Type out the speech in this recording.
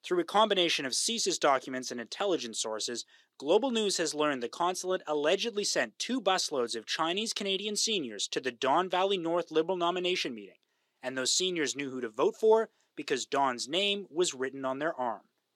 Through a combination of CSIS documents and intelligence sources, Global News has learned the consulate allegedly sent two busloads of Chinese-Canadian seniors to the Don Valley North Liberal nomination meeting. And those seniors knew who to vote for because Don's name was written on their arm.